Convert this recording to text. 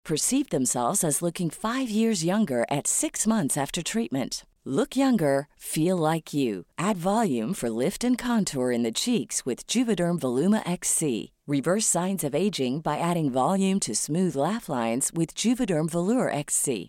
perceived themselves as looking 5 years younger at 6 months after treatment. Look younger, feel like you. Add volume for lift and contour in the cheeks with Juvederm Voluma XC. Reverse signs of aging by adding volume to smooth laugh lines with Juvederm Volure XC.